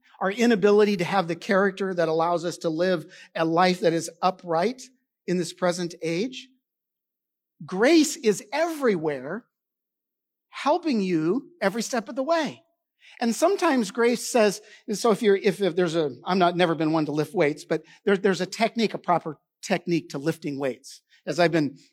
our inability to have the character that allows us to live a life that is upright in this present age grace is everywhere helping you every step of the way and sometimes grace says so if you're if, if there's a i've not never been one to lift weights but there, there's a technique a proper technique to lifting weights as i've been